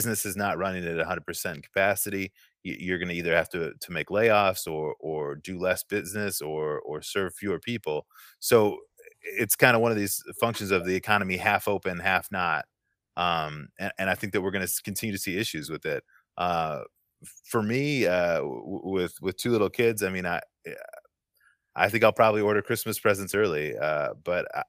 is not running at one hundred percent capacity. You're going to either have to to make layoffs or, or do less business or or serve fewer people. So it's kind of one of these functions of the economy, half open, half not. Um, and, and I think that we're going to continue to see issues with it. Uh, for me, uh, w- with with two little kids, I mean, I. I think I'll probably order Christmas presents early, uh, but